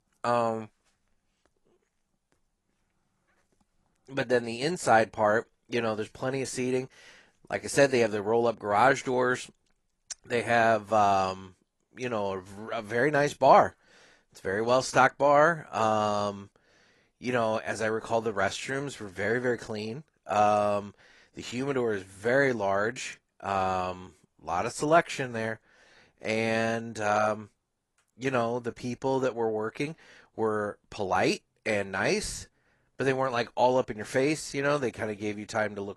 Um, but then the inside part. You know, there's plenty of seating. Like I said, they have the roll up garage doors. They have, um, you know, a, a very nice bar. It's a very well stocked bar. Um, you know, as I recall, the restrooms were very, very clean. Um, the humidor is very large, a um, lot of selection there. And, um, you know, the people that were working were polite and nice. But they weren't like all up in your face, you know. They kind of gave you time to